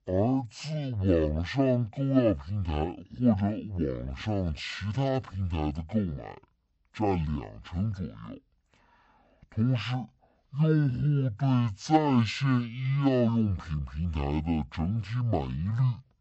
而自网上购药平台或者网上其他平台的购买占两成左右，同时，用户对在线医药用品平台的整体满意率